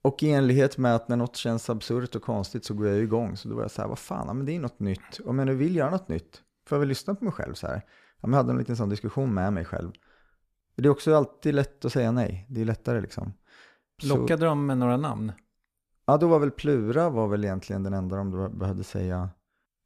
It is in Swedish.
Och i enlighet med att när något känns absurt och konstigt så går jag ju igång. Så då var jag så här, vad fan, ja, men det är något nytt. och men jag nu vill göra något nytt, för jag vill lyssna på mig själv så här? Ja, jag hade en liten sån diskussion med mig själv. Det är också alltid lätt att säga nej. Det är lättare liksom. Lockade Så, de med några namn? Ja, då var väl Plura var väl egentligen den enda du de behövde säga.